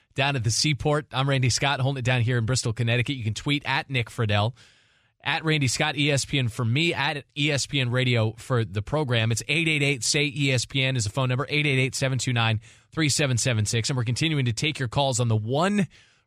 down at the seaport. I'm Randy Scott holding it down here in Bristol, Connecticut. You can tweet at Nick Fridell at Randy Scott ESPN for me at ESPN radio for the program. It's 888 say ESPN is a phone number 888-729-3776 and we're continuing to take your calls on the one